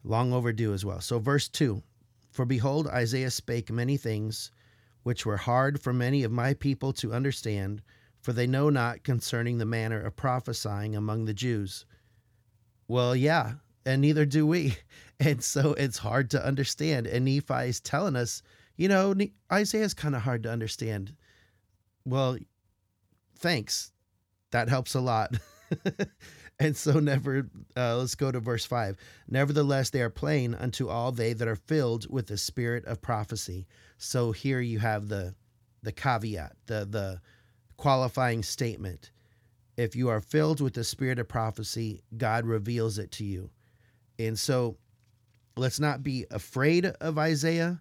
long overdue as well. So verse two, for behold, Isaiah spake many things, which were hard for many of my people to understand, for they know not concerning the manner of prophesying among the Jews. Well, yeah, and neither do we, and so it's hard to understand. And Nephi is telling us, you know, Isaiah is kind of hard to understand well thanks that helps a lot and so never uh, let's go to verse 5 nevertheless they are plain unto all they that are filled with the spirit of prophecy so here you have the the caveat the the qualifying statement if you are filled with the spirit of prophecy god reveals it to you and so let's not be afraid of isaiah